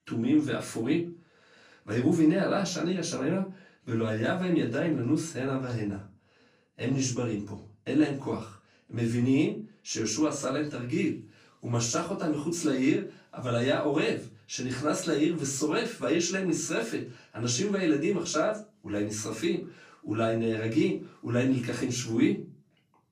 ואפורים. ויראו בניה, לה, שעניר השמימה, ולא היה בהם ידיים לנוס הנה והנה. הם נשברים פה, אין להם כוח. הם מבינים שיהושע עשה להם תרגיל. הוא משך אותם מחוץ לעיר, אבל היה עורב שנכנס לעיר ושורף, והעיר שלהם נשרפת. אנשים והילדים עכשיו אולי נשרפים, אולי נהרגים, אולי נלקחים שבויים.